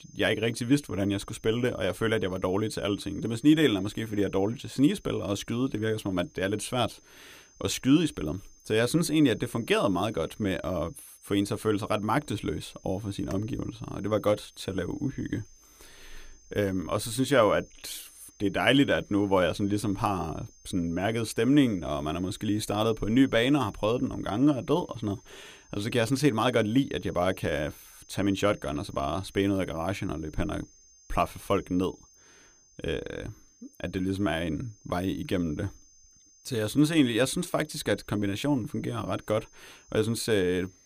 jeg ikke rigtig vidste, hvordan jeg skulle spille det, og jeg følte, at jeg var dårlig til alting. ting. Det med snigedelen er måske, fordi jeg er dårlig til snigespil og skyde. Det virker som om, at det er lidt svært at skyde i spillet. Så jeg synes egentlig, at det fungerede meget godt med at få en til at føle sig ret magtesløs over for sine omgivelser, og det var godt til at lave uhygge. Øhm, og så synes jeg jo, at det er dejligt, at nu, hvor jeg sådan ligesom har sådan mærket stemningen, og man har måske lige startet på en ny bane og har prøvet den nogle gange og er død og sådan noget, altså, så kan jeg sådan set meget godt lide, at jeg bare kan tage min shotgun og så bare spæne ud af garagen og løbe hen og plaffe folk ned. Øh, at det ligesom er en vej igennem det. Så jeg synes egentlig, jeg synes faktisk, at kombinationen fungerer ret godt. Og jeg synes, øh, det,